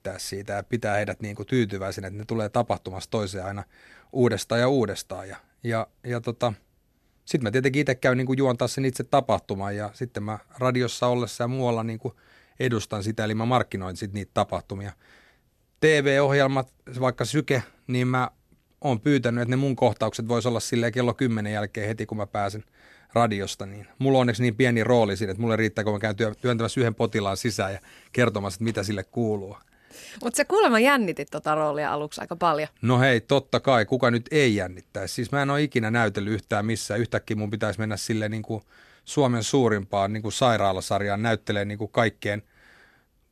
siitä ja pitää heidät niinku että ne tulee tapahtumassa toiseen aina uudestaan ja uudestaan. Ja, ja, ja tota, sitten mä tietenkin itse käyn niinku juontaa sen itse tapahtumaan ja sitten mä radiossa ollessa ja muualla niinku edustan sitä, eli mä markkinoin sit niitä tapahtumia. TV-ohjelmat, vaikka syke, niin mä oon pyytänyt, että ne mun kohtaukset vois olla silleen kello kymmenen jälkeen heti, kun mä pääsen radiosta, niin mulla on onneksi niin pieni rooli siinä, että mulle riittää, kun mä käyn työ, työntämässä yhden potilaan sisään ja kertomassa, että mitä sille kuuluu. Mutta se kuulemma jännitit tota roolia aluksi aika paljon. No hei, totta kai, kuka nyt ei jännittäisi. Siis mä en ole ikinä näytellyt yhtään missään. Yhtäkkiä mun pitäisi mennä sille niin Suomen suurimpaan niin sairaalasarjaan näyttelemään niin kaikkeen